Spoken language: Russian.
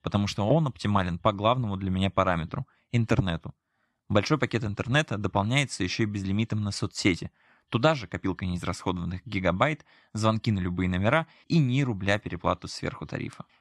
потому что он оптимален по главному для меня параметру – интернету. Большой пакет интернета дополняется еще и безлимитом на соцсети. Туда же копилка неизрасходованных гигабайт, звонки на любые номера и ни рубля переплату сверху тарифа.